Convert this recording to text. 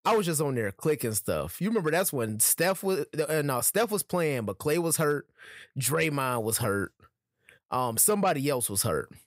I was just on there clicking stuff. You remember that's when Steph was and now Steph was playing, but Clay was hurt, Draymond was hurt, um somebody else was hurt.